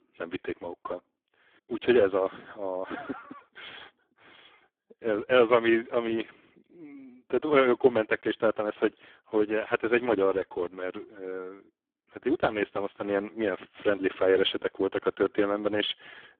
nem vitték magukkal. Úgyhogy ez a... a ez, ez az, ami... ami tehát olyan kommentekkel is találtam ezt, hogy, hogy, hát ez egy magyar rekord, mert hát én után néztem aztán ilyen, milyen friendly fire esetek voltak a történelemben, és,